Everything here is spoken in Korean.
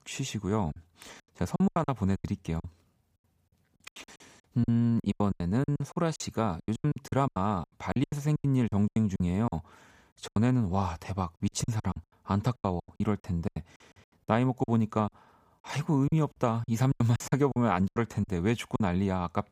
쉬시고요. 제가 선물 하나 보내드릴게요. 음, 이번에는 소라씨가 요즘 드라마 발리에서 생긴 일 정주행 중이에요. 전에는 와, 대박, 미친 사랑, 안타까워, 이럴 텐데. 나이 먹고 보니까 아이고, 의미 없다. 2, 3년만 사귀어보면 안 저럴 텐데. 왜 죽고 난리야,